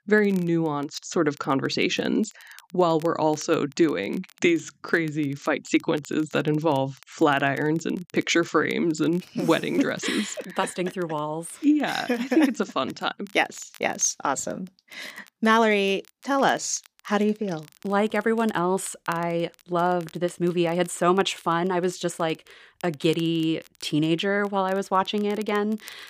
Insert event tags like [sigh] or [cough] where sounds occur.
very nuanced sort of conversations while we're also doing these crazy fight sequences that involve flat irons and picture frames and wedding dresses. [laughs] Busting through walls. Yeah, I think it's a fun time. Yes, yes. Awesome. Mallory, tell us, how do you feel? Like everyone else, I loved this movie. I had so much fun. I was just like a giddy teenager while I was watching it again.